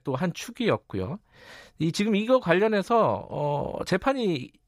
축이었고요. 이, 지금 이거 관련해서, 어, 재판이